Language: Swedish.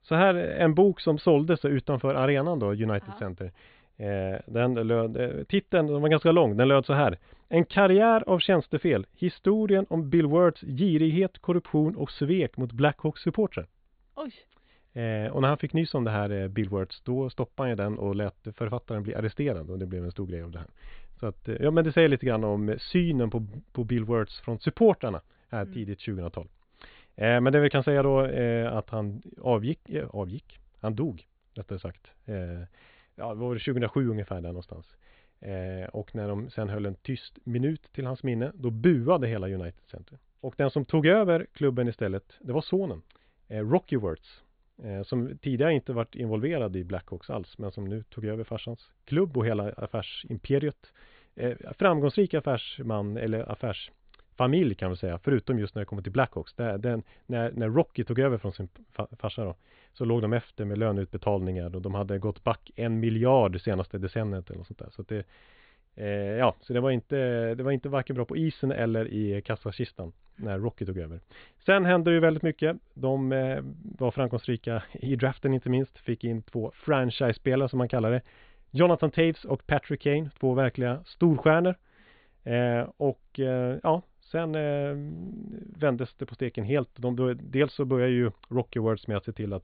så här, en bok som såldes utanför arenan då, United ja. Center. Eh, den lön, eh, titeln, den var ganska lång, den löd så här En karriär av tjänstefel, historien om Bill Words girighet, korruption och svek mot Blackhawks supporter eh, Och när han fick nys om det här, eh, Bill Words, då stoppade jag ju den och lät författaren bli arresterad och det blev en stor grej av det här. Så att, eh, ja, men det säger lite grann om eh, synen på, på Bill Words från här mm. tidigt 2012 eh, Men det vi kan säga då är eh, att han avgick, eh, avgick. han dog. Lättare sagt, eh, ja det var 2007 ungefär där någonstans. Eh, och när de sen höll en tyst minut till hans minne, då buade hela United Center. Och den som tog över klubben istället, det var sonen, eh, Rocky Wurts, eh, som tidigare inte varit involverad i Blackhawks alls, men som nu tog över farsans klubb och hela affärsimperiet. Eh, framgångsrik affärsman, eller affärs familj kan man säga, förutom just när det kommer till Blackhawks. Där den, när, när Rocky tog över från sin fa- farsa då, så låg de efter med löneutbetalningar och de hade gått back en miljard det senaste decenniet eller något sånt där. Så att det, eh, ja, så det var inte, det var inte varken bra på isen eller i kassakistan när Rocky tog över. Sen hände det ju väldigt mycket. De eh, var framgångsrika i draften inte minst, fick in två franchise-spelare som man kallar det. Jonathan Taves och Patrick Kane, två verkliga storstjärnor. Eh, och eh, ja, Sen eh, vändes det på steken helt. De, dels så började ju Rocky Words med att se till